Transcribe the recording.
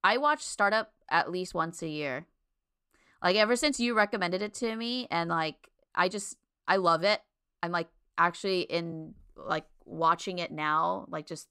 i watch startup at least once a year like ever since you recommended it to me and like i just i love it i'm like actually in like watching it now like just